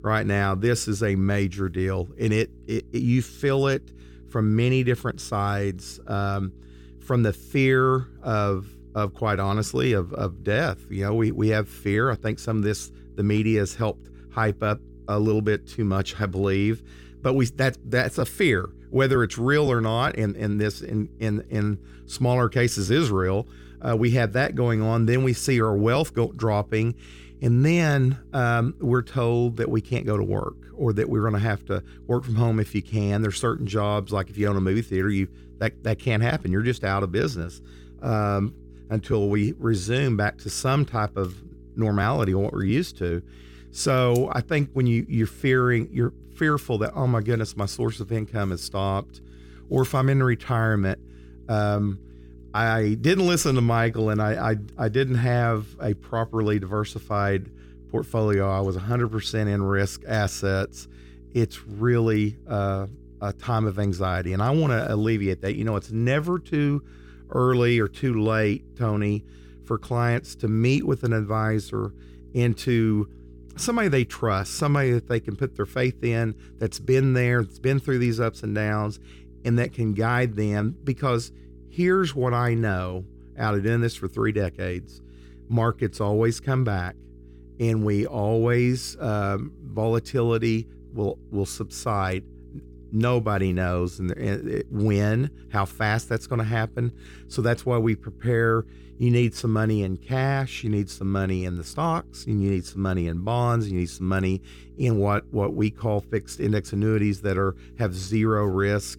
right now, this is a major deal. And it it, it you feel it from many different sides. Um, from the fear of of quite honestly of of death, you know we we have fear. I think some of this the media has helped hype up a little bit too much, I believe. But we that that's a fear, whether it's real or not. And in, in this in in in smaller cases, Israel, uh, we have that going on. Then we see our wealth go, dropping, and then um, we're told that we can't go to work or that we're going to have to work from home if you can. There's certain jobs like if you own a movie theater, you. That, that can't happen you're just out of business um, until we resume back to some type of normality or what we're used to so i think when you, you're you fearing you're fearful that oh my goodness my source of income has stopped or if i'm in retirement um, i didn't listen to michael and I, I I didn't have a properly diversified portfolio i was 100% in risk assets it's really uh, a time of anxiety, and I want to alleviate that. You know, it's never too early or too late, Tony, for clients to meet with an advisor and to somebody they trust, somebody that they can put their faith in. That's been there. It's been through these ups and downs, and that can guide them. Because here's what I know out of doing this for three decades: markets always come back, and we always um, volatility will will subside. Nobody knows when, how fast that's going to happen. So that's why we prepare. You need some money in cash. You need some money in the stocks. and You need some money in bonds. You need some money in what, what we call fixed index annuities that are have zero risk,